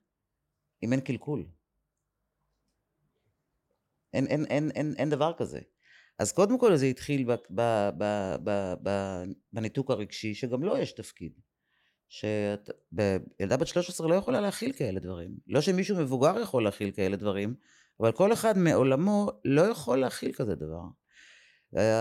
אם אין קלקול. אין, אין, אין, אין, אין, אין דבר כזה. אז קודם כל זה התחיל ב, ב, ב, ב, ב, ב, בניתוק הרגשי, שגם לו לא יש תפקיד. שילדה בת 13 לא יכולה להכיל כאלה דברים. לא שמישהו מבוגר יכול להכיל כאלה דברים. אבל כל אחד מעולמו לא יכול להכיל כזה דבר.